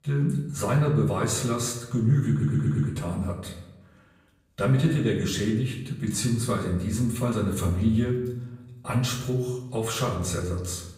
seiner Beweislast Genüge getan hat. Damit hätte der Geschädigte bzw. in diesem Fall seine Familie Anspruch auf Schadensersatz.